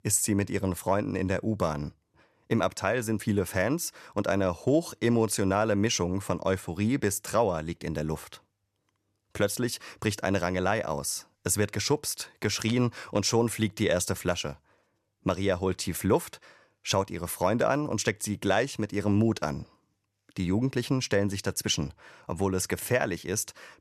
ist sie mit ihren Freunden in der U-Bahn. Im Abteil sind viele Fans und eine hochemotionale Mischung von Euphorie bis Trauer liegt in der Luft. Plötzlich bricht eine Rangelei aus. Es wird geschubst, geschrien und schon fliegt die erste Flasche. Maria holt tief Luft, schaut ihre Freunde an und steckt sie gleich mit ihrem Mut an. Die Jugendlichen stellen sich dazwischen, obwohl es gefährlich ist,